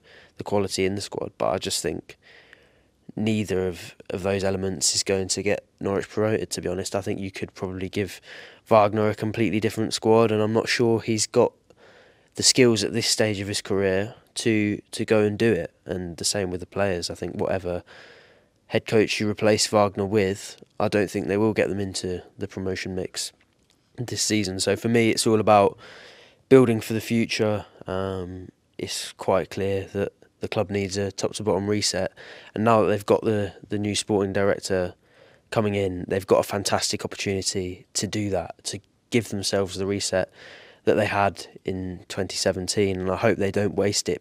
the quality in the squad. But I just think neither of, of those elements is going to get Norwich promoted, to be honest. I think you could probably give Wagner a completely different squad and I'm not sure he's got the skills at this stage of his career. to to go and do it and the same with the players i think whatever head coach you replace wagner with i don't think they will get them into the promotion mix this season so for me it's all about building for the future um it's quite clear that the club needs a top to bottom reset and now that they've got the the new sporting director coming in they've got a fantastic opportunity to do that to give themselves the reset That they had in 2017, and I hope they don't waste it